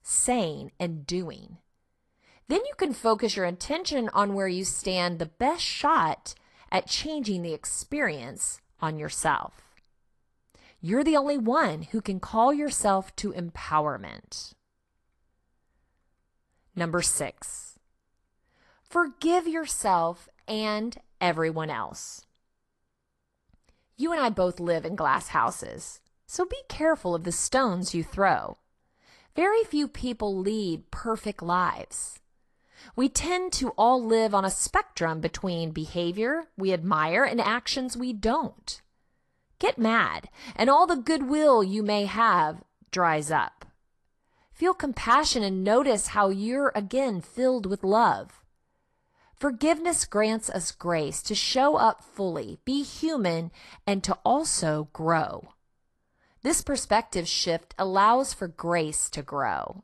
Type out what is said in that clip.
saying, and doing? Then you can focus your attention on where you stand the best shot at changing the experience. On yourself. You're the only one who can call yourself to empowerment. Number six, forgive yourself and everyone else. You and I both live in glass houses, so be careful of the stones you throw. Very few people lead perfect lives. We tend to all live on a spectrum between behavior we admire and actions we don't. Get mad and all the goodwill you may have dries up. Feel compassion and notice how you're again filled with love. Forgiveness grants us grace to show up fully, be human, and to also grow. This perspective shift allows for grace to grow.